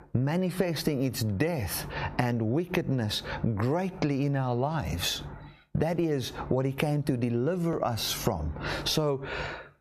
manifesting its death and wickedness greatly in our lives. That is what He came to deliver us from. So,